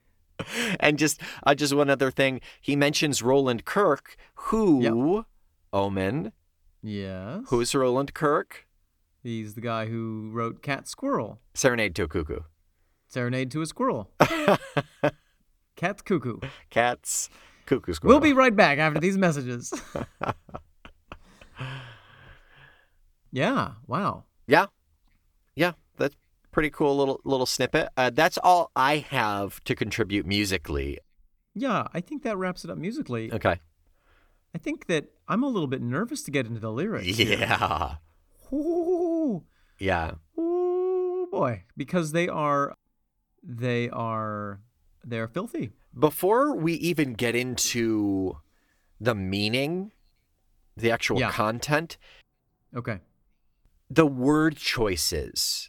and just, uh, just one other thing, he mentions Roland Kirk, who, yep. Omen, yeah. Who's Roland Kirk? He's the guy who wrote "Cat Squirrel," "Serenade to a Cuckoo," "Serenade to a Squirrel," "Cat's Cuckoo," "Cat's Cuckoo Squirrel." We'll be right back after these messages. yeah! Wow. Yeah. Yeah, that's pretty cool. Little little snippet. Uh, that's all I have to contribute musically. Yeah, I think that wraps it up musically. Okay. I think that I'm a little bit nervous to get into the lyrics. Yeah. Here. Ooh. Yeah. Oh boy. Because they are, they are, they're filthy. Before we even get into the meaning, the actual yeah. content. Okay. The word choices.